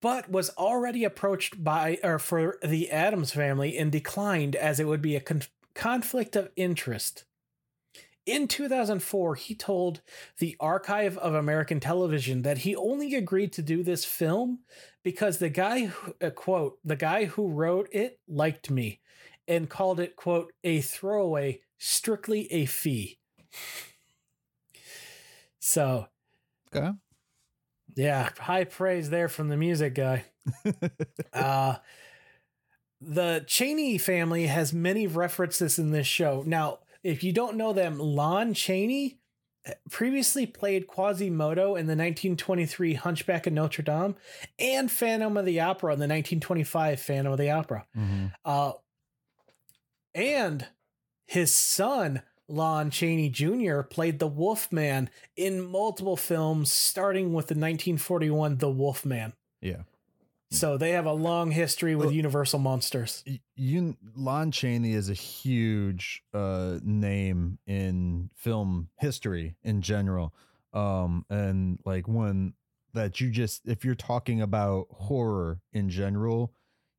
but was already approached by or for the Adams family and declined as it would be a con- conflict of interest. In 2004, he told the Archive of American Television that he only agreed to do this film because the guy, who, uh, quote, the guy who wrote it liked me and called it, quote, a throwaway, strictly a fee so okay. yeah high praise there from the music guy uh the cheney family has many references in this show now if you don't know them lon cheney previously played quasimodo in the 1923 hunchback of notre dame and phantom of the opera in the 1925 phantom of the opera mm-hmm. uh and his son Lon Chaney Jr played the Wolfman in multiple films starting with the 1941 The Wolfman. Yeah. So they have a long history with well, Universal Monsters. You, Lon Chaney is a huge uh name in film history in general. Um and like one that you just if you're talking about horror in general,